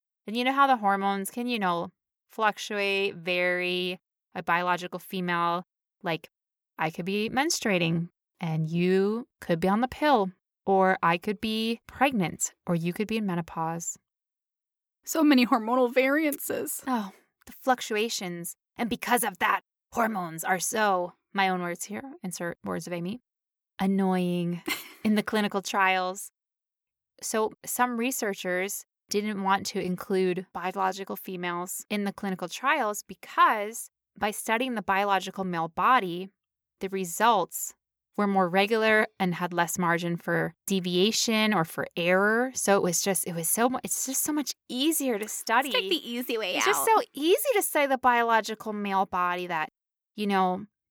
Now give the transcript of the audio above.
and you know how the hormones can you know fluctuate, vary a biological female like "I could be menstruating and you could be on the pill," or I could be pregnant," or you could be in menopause." So many hormonal variances Oh, the fluctuations, and because of that, hormones are so my own words here, insert words of Amy. Annoying in the clinical trials, so some researchers didn't want to include biological females in the clinical trials because by studying the biological male body, the results were more regular and had less margin for deviation or for error, so it was just it was so it's just so much easier to study it's like the easy way it's out. just so easy to say the biological male body that you know.